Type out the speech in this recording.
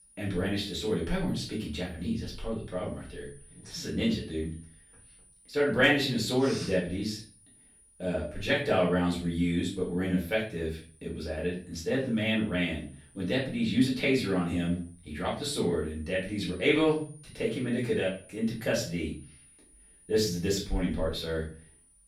and brandished a the sword. They probably weren't speaking Japanese. That's part of the problem right there. This is a ninja, dude. He started brandishing a sword at the deputies. Uh, projectile rounds were used, but were ineffective, it was added. Instead, the man ran. When deputies used a taser on him, he dropped the sword, and deputies were able to take him into, into custody. This is the disappointing part, sir.